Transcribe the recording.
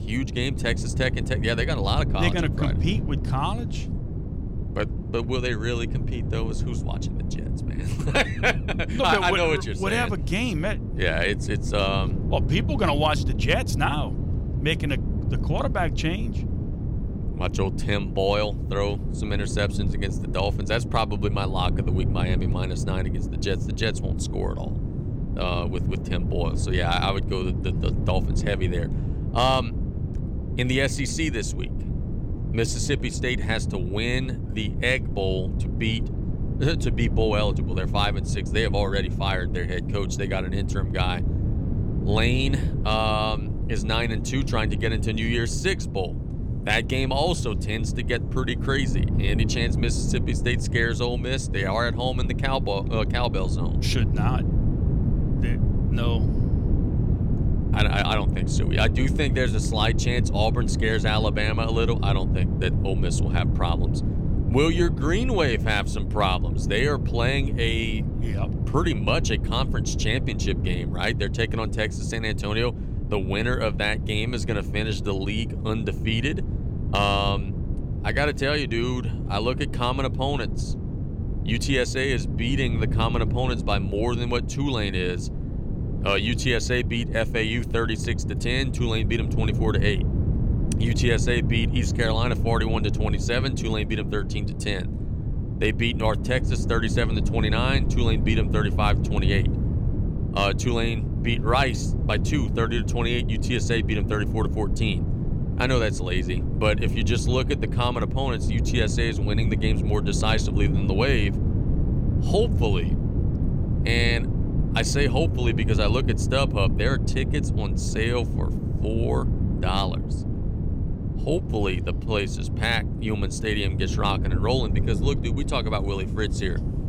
huge game texas tech and tech yeah they got a lot of college they're going to compete with college but but will they really compete though is who's watching the jets man no, I, what, I know what you're have a game man, yeah it's it's um, well people are gonna watch the jets now making the, the quarterback change Watch old Tim Boyle throw some interceptions against the Dolphins. That's probably my lock of the week. Miami minus nine against the Jets. The Jets won't score at all uh, with with Tim Boyle. So yeah, I would go the the, the Dolphins heavy there. Um, in the SEC this week, Mississippi State has to win the Egg Bowl to beat to be bowl eligible. They're five and six. They have already fired their head coach. They got an interim guy. Lane um, is nine and two, trying to get into New Year's Six Bowl. That game also tends to get pretty crazy. Any chance Mississippi State scares Ole Miss? They are at home in the cowbell, uh, cowbell zone. Should not. They, no. I, I I don't think so. I do think there's a slight chance Auburn scares Alabama a little. I don't think that Ole Miss will have problems. Will your Green Wave have some problems? They are playing a yep. pretty much a conference championship game, right? They're taking on Texas San Antonio. The winner of that game is going to finish the league undefeated. Um, I gotta tell you, dude, I look at common opponents. UTSA is beating the common opponents by more than what Tulane is. Uh, UTSA beat FAU 36 to 10, Tulane beat them 24 to 8. UTSA beat East Carolina 41 to 27, Tulane beat them 13 to 10. They beat North Texas 37 to 29, Tulane beat them 35-28. Uh, Tulane beat Rice by two, 30 to 28. UTSA beat them 34 to 14. I know that's lazy, but if you just look at the common opponents, UTSA is winning the games more decisively than the Wave. Hopefully, and I say hopefully because I look at StubHub, there are tickets on sale for $4. Hopefully, the place is packed. Human Stadium gets rocking and rolling because, look, dude, we talk about Willie Fritz here